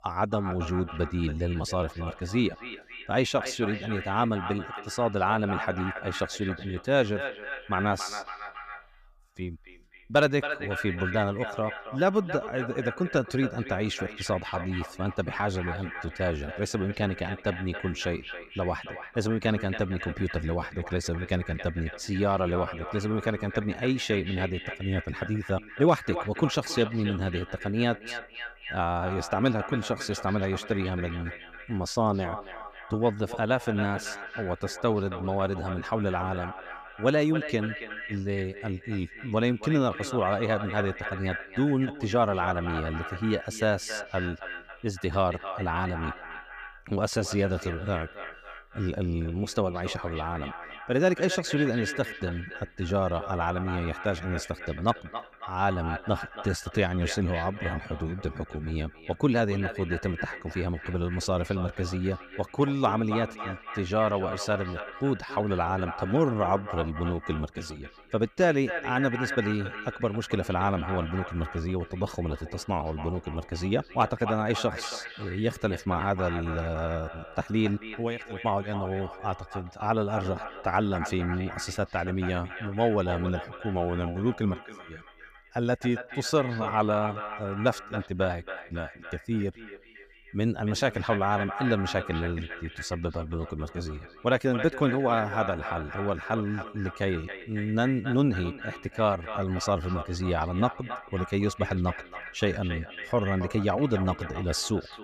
عدم وجود بديل للمصارف المركزيه، فأي شخص يريد ان يتعامل بالاقتصاد العالمي الحديث، اي شخص يريد ان يتاجر مع ناس في بلدك وفي البلدان الاخرى، لابد اذا كنت تريد ان تعيش في اقتصاد حديث فانت بحاجه لان تتاجر، ليس بامكانك ان تبني كل شيء لوحدك، ليس بامكانك ان تبني كمبيوتر لوحدك، ليس بامكانك ان تبني سياره لوحدك، ليس بامكانك ان تبني اي شيء من هذه التقنيات الحديثه لوحدك، وكل شخص يبني من هذه التقنيات يستعملها كل شخص يستعملها يشتريها من مصانع توظف الاف الناس وتستورد مواردها من حول العالم ولا يمكن ولا يمكننا الحصول على اي من هذه التقنيات دون التجاره العالميه التي هي اساس الازدهار العالمي واساس زياده المستوى المعيشه حول العالم، فلذلك اي شخص يريد ان يستخدم التجاره العالميه يحتاج ان يستخدم نقد عالمي، نقد يستطيع ان يرسله عبر الحدود الحكوميه، وكل هذه النقود يتم التحكم فيها من قبل المصارف المركزيه، وكل عمليات التجاره وارسال النقود حول العالم تمر عبر البنوك المركزيه. فبالتالي انا بالنسبه لي اكبر مشكله في العالم هو البنوك المركزيه والتضخم التي تصنعه البنوك المركزيه واعتقد ان اي شخص يختلف مع هذا التحليل هو يختلف معه لانه اعتقد على الارجح تعلم في مؤسسات تعليميه مموله من الحكومه ومن البنوك المركزيه التي تصر على لفت انتباهك الى الكثير من المشاكل حول العالم الا المشاكل التي تسببها البنوك المركزيه، ولكن البيتكوين هو هذا الحل، هو الحل لكي ننهي احتكار المصارف المركزيه على النقد ولكي يصبح النقد شيئا حرا لكي يعود النقد الى السوق